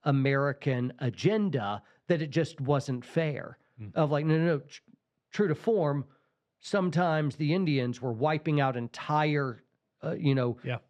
American agenda that it just wasn't fair mm-hmm. of like no no, no ch- true to form sometimes the Indians were wiping out entire uh, you know yeah.